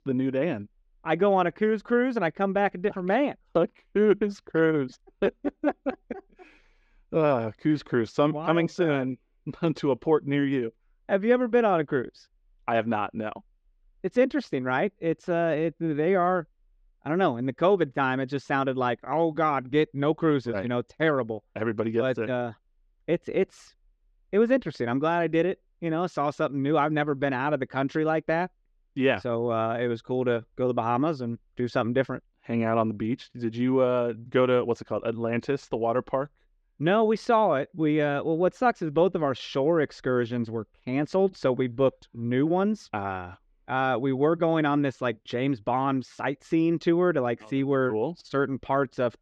the new Dan. I go on a coos cruise, cruise and I come back a different man. A coos cruise. Coos uh, cruise. cruise. So some- i wow. coming soon to a port near you. Have you ever been on a cruise? I have not. No, it's interesting, right? It's uh, it they are, I don't know. In the COVID time, it just sounded like, oh God, get no cruises, right. you know, terrible. Everybody gets but, it. Uh, it's it's, it was interesting. I'm glad I did it. You know, I saw something new. I've never been out of the country like that. Yeah. So uh, it was cool to go to the Bahamas and do something different, hang out on the beach. Did you uh go to what's it called Atlantis, the water park? No, we saw it. We uh, Well, what sucks is both of our shore excursions were canceled. So we booked new ones. Uh, uh, we were going on this like James Bond sightseeing tour to like oh, see where cool. certain parts of